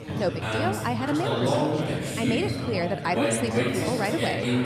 No big deal. I had a male roommate. I made it clear that I don't sleep with people right away.